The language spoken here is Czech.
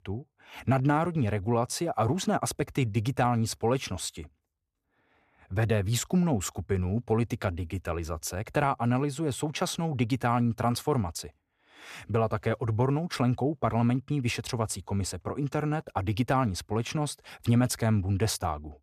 nadnárodní regulaci a různé aspekty digitální společnosti. Vede výzkumnou skupinu politika digitalizace, která analyzuje současnou digitální transformaci. Byla také odbornou členkou parlamentní vyšetřovací komise pro internet a digitální společnost v německém Bundestagu.